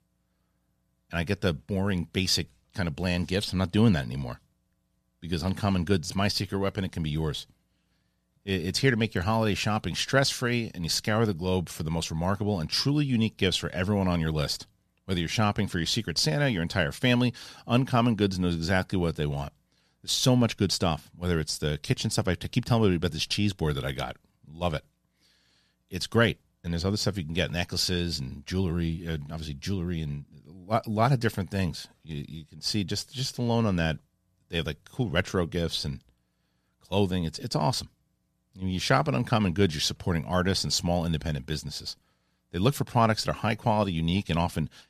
and I get the boring, basic kind of bland gifts. I'm not doing that anymore, because uncommon goods. My secret weapon. It can be yours." It's here to make your holiday shopping stress-free, and you scour the globe for the most remarkable and truly unique gifts for everyone on your list. Whether you're shopping for your Secret Santa, your entire family, uncommon goods knows exactly what they want. There's so much good stuff. Whether it's the kitchen stuff, I keep telling people about this cheese board that I got. Love it. It's great. And there's other stuff you can get: necklaces and jewelry, obviously jewelry, and a lot, a lot of different things. You, you can see just just alone on that. They have like cool retro gifts and clothing. It's it's awesome when you shop at uncommon goods you're supporting artists and small independent businesses they look for products that are high quality unique and often